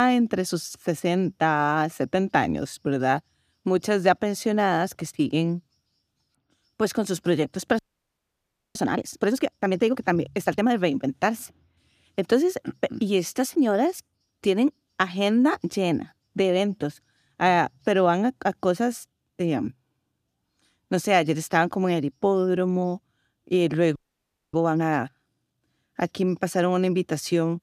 entre sus 60, 70 años, ¿verdad? Muchas ya pensionadas que siguen pues con sus proyectos personales. Por eso es que también te digo que también está el tema de reinventarse. Entonces, y estas señoras tienen agenda llena de eventos, pero van a, a cosas, digamos. no sé, ayer estaban como en el hipódromo y luego van a, aquí me pasaron una invitación